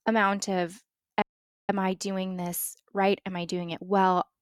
amount of, Am I doing this right? Am I doing it well?